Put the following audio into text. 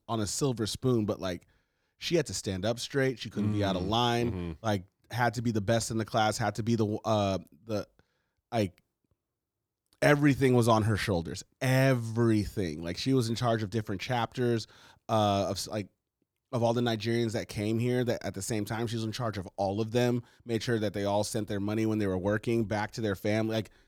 on a silver spoon but like she had to stand up straight she couldn't mm, be out of line mm-hmm. like had to be the best in the class had to be the uh the like everything was on her shoulders everything like she was in charge of different chapters uh of like of all the nigerians that came here that at the same time she was in charge of all of them made sure that they all sent their money when they were working back to their family like